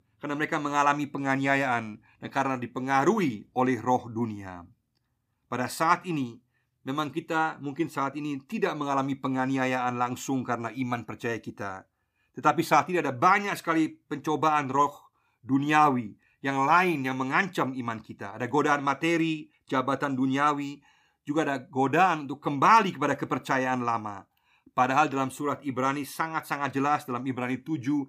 karena mereka mengalami penganiayaan dan karena dipengaruhi oleh roh dunia. Pada saat ini, memang kita mungkin saat ini tidak mengalami penganiayaan langsung karena iman percaya kita, tetapi saat ini ada banyak sekali pencobaan roh duniawi yang lain yang mengancam iman kita. Ada godaan materi, jabatan duniawi. Juga ada godaan untuk kembali kepada kepercayaan lama. Padahal, dalam surat Ibrani sangat-sangat jelas, dalam Ibrani